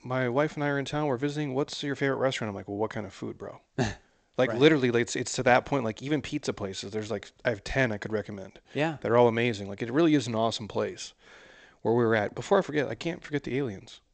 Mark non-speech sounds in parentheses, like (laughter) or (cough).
my wife and I are in town, we're visiting, what's your favorite restaurant? I'm like, Well, what kind of food, bro? (laughs) like right. literally like, it's, it's to that point, like even pizza places, there's like I have ten I could recommend. Yeah. They're all amazing. Like it really is an awesome place where we were at. Before I forget, I can't forget the aliens.